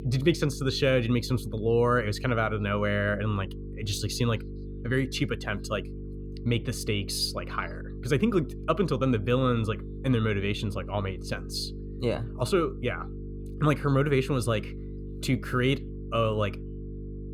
it didn't make sense to the show it didn't make sense to the lore it was kind of out of nowhere and like it just like seemed like a very cheap attempt to like make the stakes like higher because i think like up until then the villains like and their motivations like all made sense yeah also yeah and, like her motivation was like to create a like